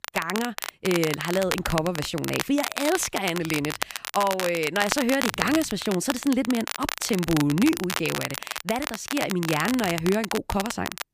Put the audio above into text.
Ganger øh, har lavet en coverversion af. For jeg elsker Anne Linnet, og øh, når jeg så hører det i Gangers version, så er det sådan lidt mere en optempo, ny udgave af det. Hvad er det, der sker i min hjerne, når jeg hører en god coversang?